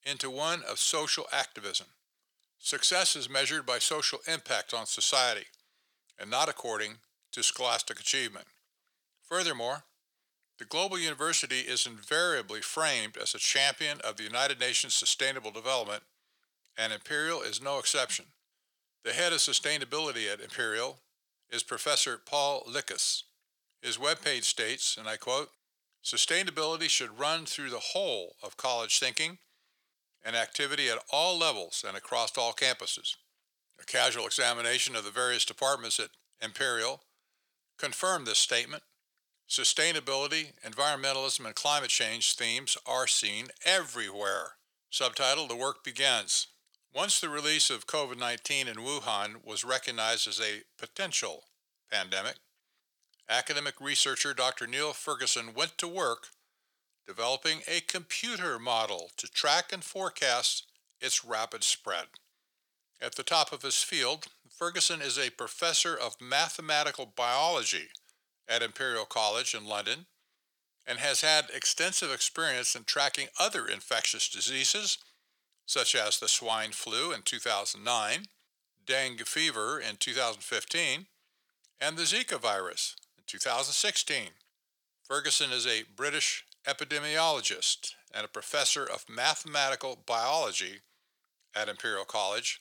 into one of social activism. Success is measured by social impact on society, and not according to scholastic achievement. Furthermore, the Global University is invariably framed as a champion of the United Nations' sustainable development, and Imperial is no exception. The head of sustainability at Imperial is Professor Paul Likas. His webpage states, and I quote: "Sustainability should run through the whole of college thinking and activity at all levels and across all campuses." A casual examination of the various departments at Imperial confirmed this statement. Sustainability, environmentalism, and climate change themes are seen everywhere. Subtitle: The work begins. Once the release of COVID-19 in Wuhan was recognized as a potential pandemic, academic researcher Dr. Neil Ferguson went to work developing a computer model to track and forecast its rapid spread. At the top of his field, Ferguson is a professor of mathematical biology at Imperial College in London and has had extensive experience in tracking other infectious diseases such as the swine flu in 2009, dengue fever in 2015, and the zika virus in 2016. Ferguson is a British epidemiologist and a professor of mathematical biology at Imperial College.